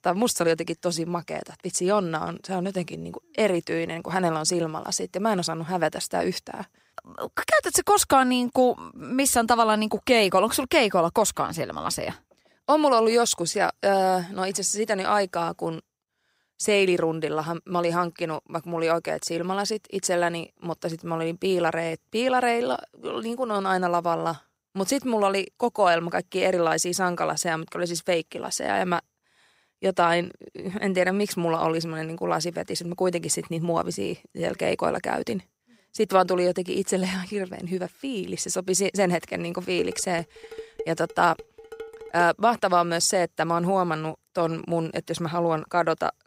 musta oli jotenkin tosi makea. vitsi Jonna on, se on jotenkin niin erityinen, kun hänellä on silmällä sitten. Mä en osannut hävetä sitä yhtään käytätkö se koskaan niin kuin missään tavalla niin kuin keikolla? Onko sulla keikoilla koskaan silmälaseja? On mulla ollut joskus ja öö, no itse asiassa sitä niin aikaa, kun seilirundillahan mä olin hankkinut, vaikka mulla oli oikeat silmälasit itselläni, mutta sitten mä olin niin piilareet. Piilareilla niin kuin on aina lavalla, mutta sitten mulla oli kokoelma kaikki erilaisia sankalaseja, mitkä oli siis feikkilaseja ja mä jotain, en tiedä miksi mulla oli semmoinen niin lasivetis, mutta mä kuitenkin sitten niitä muovisia siellä keikoilla käytin sitten vaan tuli jotenkin itselle ihan hirveän hyvä fiilis. Se sopi sen hetken niin kuin fiilikseen. Ja tota, on myös se, että mä oon huomannut ton mun, että jos mä haluan kadota,